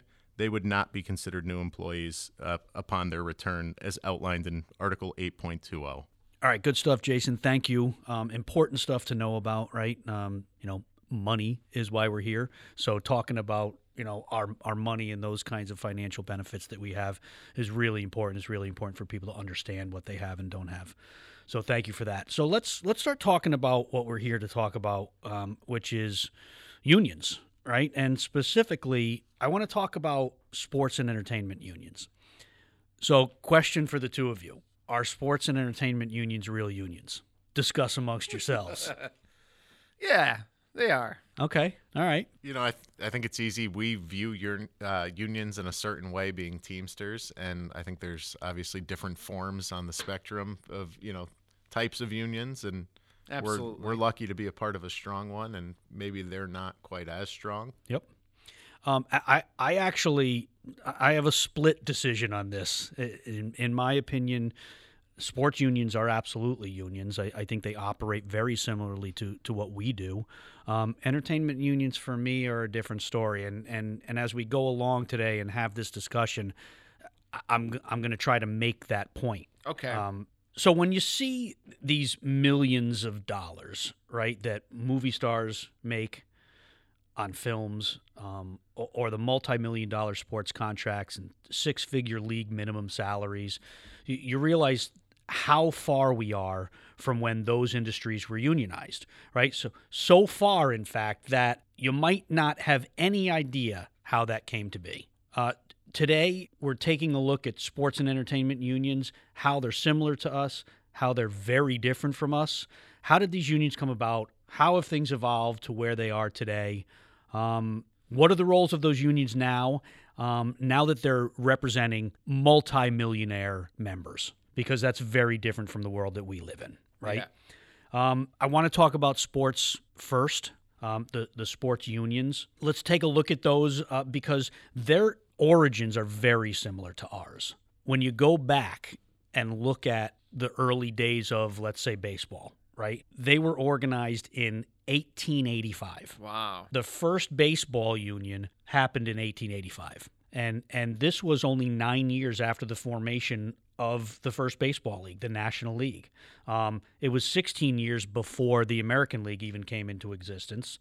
They would not be considered new employees uh, upon their return as outlined in Article 8.20. All right, good stuff, Jason. Thank you. Um, important stuff to know about, right? Um, you know, money is why we're here. So, talking about you know our our money and those kinds of financial benefits that we have is really important. It's really important for people to understand what they have and don't have. So thank you for that. So let's let's start talking about what we're here to talk about, um, which is unions, right? And specifically, I want to talk about sports and entertainment unions. So question for the two of you: Are sports and entertainment unions real unions? Discuss amongst yourselves. yeah they are okay all right you know i, th- I think it's easy we view your uh, unions in a certain way being teamsters and i think there's obviously different forms on the spectrum of you know types of unions and we're, we're lucky to be a part of a strong one and maybe they're not quite as strong yep um, i I actually i have a split decision on this in, in my opinion Sports unions are absolutely unions. I, I think they operate very similarly to, to what we do. Um, entertainment unions, for me, are a different story. And and and as we go along today and have this discussion, I'm I'm going to try to make that point. Okay. Um, so when you see these millions of dollars, right, that movie stars make on films, um, or the multi-million dollar sports contracts and six-figure league minimum salaries, you, you realize how far we are from when those industries were unionized, right? So so far in fact, that you might not have any idea how that came to be. Uh, today we're taking a look at sports and entertainment unions, how they're similar to us, how they're very different from us. How did these unions come about? How have things evolved to where they are today? Um, what are the roles of those unions now um, now that they're representing multi-millionaire members? Because that's very different from the world that we live in, right? Yeah. Um, I wanna talk about sports first, um, the, the sports unions. Let's take a look at those uh, because their origins are very similar to ours. When you go back and look at the early days of, let's say, baseball, right? They were organized in 1885. Wow. The first baseball union happened in 1885. And, and this was only nine years after the formation of the first baseball league, the National League. Um, it was 16 years before the American League even came into existence.